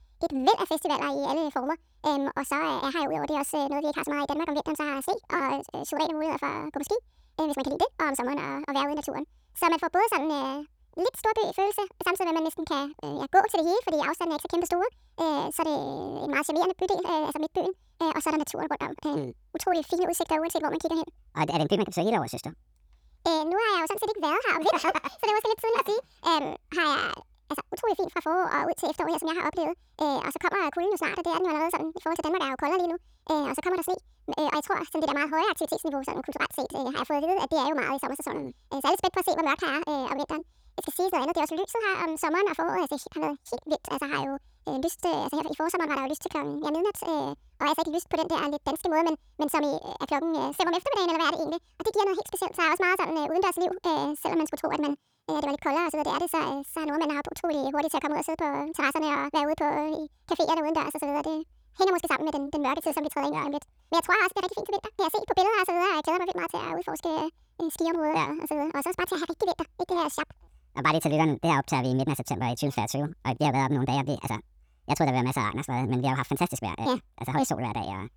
et væld af festivaler i alle former. Øh, og så er her jo udover, det også noget, vi ikke har så meget i Danmark om vinteren, så har der sne og øh, suveræne muligheder for at gå på ski hvis man kan lide det, og om sommeren at være ude i naturen. Så man får både sådan en øh, lidt storby følelse, samtidig med, at man næsten kan øh, ja, gå til det hele, fordi afstanden er ikke så kæmpe store, øh, så er det en meget charmerende bydel, øh, altså midtbyen, øh, og så er der naturen rundt om. Øh, mm. Utrolig fine udsigter, uanset hvor man kigger hen. Og er det en by, man kan besøge hele året, søster? Øh, nu har jeg jo sådan set ikke været her om vinteren, så det var måske lidt tidligt at sige. Øh, har jeg har altså, utrolig fint fra forår og ud til efteråret her, som jeg har oplevet. Øh, og så kommer kulden jo snart, og det er den jo allerede sådan. I forhold til Danmark er jeg jo koldere lige nu, øh, og så kommer der sne. Øh, og jeg tror, at det der meget høje aktivitetsniveau, sådan kulturelt set, øh, har jeg fået at vide, at det er jo meget i sommersæsonen. Mm. Øh, så jeg er lidt spændt på at se, hvor mørkt her er øh, om vinteren. Jeg skal sige noget andet. Det er også lyset her om sommeren og foråret, altså det har været helt vildt. Altså har jo øh, lyst, øh, altså her i forsommeren var der jo lyst til klokken ja midnat, øh, og altså ikke lyst på den der lidt danske måde, men, men som i øh, er klokken 5 øh, om eftermiddagen eller hvad er det egentlig, Og det giver noget helt specielt. Så er også meget sådan øh, udendørsliv, øh, selvom man skulle tro at man Ja, det var lidt koldere og så videre, det er det så så nordmændene har på utrolig hurtigt til at komme ud og sidde på terrasserne og være ude på i caféerne udendørs og så videre. Det hænger måske sammen med den, den mørke tid, som vi træder ind i ja. om lidt. Men jeg tror også at det bliver rigtig fint til vinter. Jeg kan se på billeder og så videre, og jeg glæder mig vildt meget til at udforske øh, skiområder ja. og og så videre. Og så også bare til at have rigtig vinter, ikke det ja. her jap og bare lige til lytteren, det her optager vi i midten af september i 2024, og vi har jo været oppe nogle dage, og vi, altså, jeg troede, der ville være masser af regn regner, slet, men vi har jo haft fantastisk vejr, øh, ja. altså højt sol hver dag, og